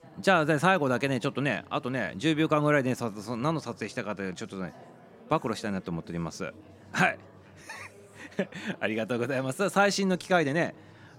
じゃあ、ね、最後だけねちょっとねあとね10秒間ぐらいで、ね、さそ何の撮影したかというかちょっとね暴露したいなと思っておりますはい ありがとうございます最新の機会でね